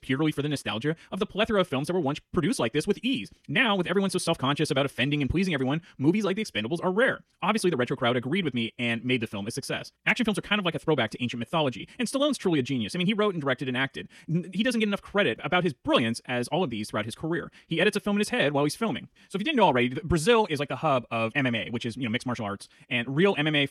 purely for the nostalgia of the plethora of films that were once produce like this with ease. Now, with everyone so self-conscious about offending and pleasing everyone, movies like The Expendables are rare. Obviously, the retro crowd agreed with me and made the film a success. Action films are kind of like a throwback to ancient mythology, and Stallone's truly a genius. I mean, he wrote and directed and acted. He doesn't get enough credit about his brilliance as all of these throughout his career. He edits a film in his head while he's filming. So if you didn't know already, Brazil is like the hub of MMA, which is you know mixed martial arts, and real MMA